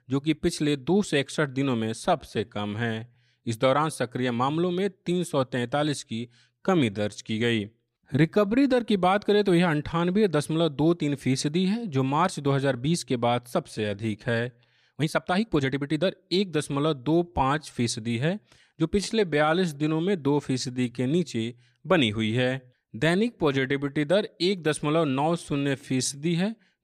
जो कि पिछले दो दिनों में सबसे कम है इस दौरान सक्रिय मामलों में तीन की कमी दर्ज की गई रिकवरी दर की बात करें तो यह अंठानवे दशमलव दो तीन फीसदी है जो मार्च 2020 के बाद सबसे अधिक है वहीं साप्ताहिक पॉजिटिविटी दर एक दशमलव दो पाँच फीसदी है जो पिछले बयालीस दिनों में दो फीसदी के नीचे बनी हुई है दैनिक पॉजिटिविटी दर एक दशमलव नौ शून्य फीसदी है